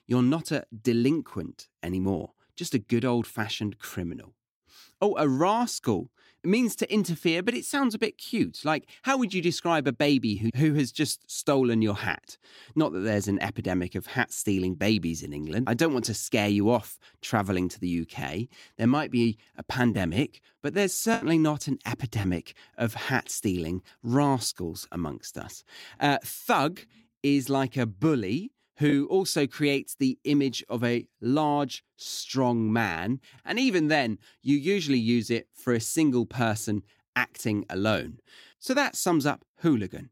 you're not a delinquent anymore, just a good old fashioned criminal. Oh, a rascal. It means to interfere, but it sounds a bit cute. Like, how would you describe a baby who, who has just stolen your hat? Not that there's an epidemic of hat stealing babies in England. I don't want to scare you off travelling to the UK. There might be a pandemic, but there's certainly not an epidemic of hat stealing rascals amongst us. Uh, thug is like a bully. Who also creates the image of a large, strong man. And even then, you usually use it for a single person acting alone. So that sums up hooligan,